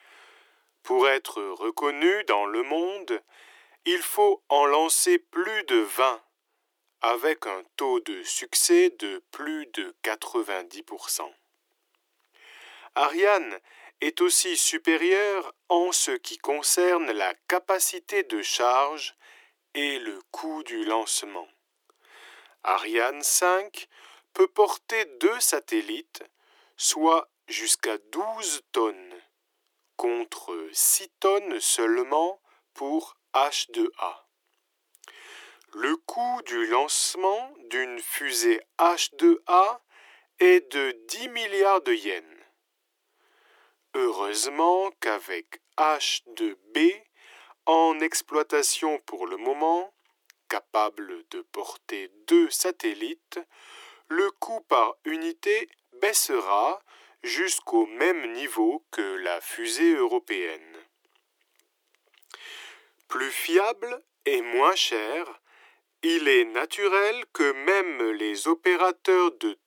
Pour être reconnu dans le monde, il faut en lancer plus de 20 avec un taux de succès de plus de 90%. Ariane est aussi supérieur en ce qui concerne la capacité de charge et le coût du lancement. Ariane 5 peut porter deux satellites, soit jusqu'à 12 tonnes, contre 6 tonnes seulement pour H2A. Le coût du lancement d'une fusée H2A est de 10 milliards de yens. Heureusement qu'avec H2B en exploitation pour le moment, capable de porter deux satellites, le coût par unité baissera jusqu'au même niveau que la fusée européenne. Plus fiable et moins cher, il est naturel que même les opérateurs de